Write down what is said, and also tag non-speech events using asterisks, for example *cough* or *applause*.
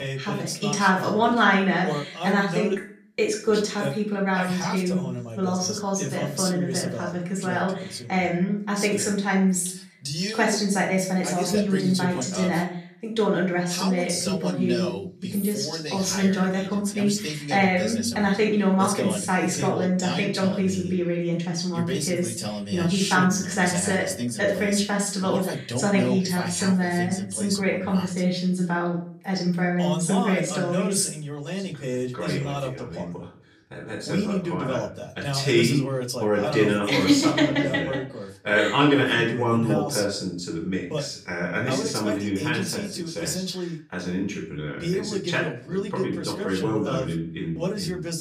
havoc. He'd have a one liner, and I think it's good to have people around who will also cause a bit of fun and a bit of havoc as well. um I think sometimes questions like this when it's all who you would invite to dinner, I think don't underestimate people who. You can just also enjoy their company, um, and I think you know, market society Scotland. I think John Cleese would be a really interesting one because you know he found success at, at the Fringe Festival, so I think he'd have some uh, some great conversations about Edinburgh and some great stories. It's a g- great idea. I mean, wh- that that sounds like quite a a tea. Or a dinner or a supper, *laughs* doesn't it? Uh, I'm going to add one more person to the mix, uh, and this is someone who has had success as an entrepreneur. It's a chap, probably not very well known in in, in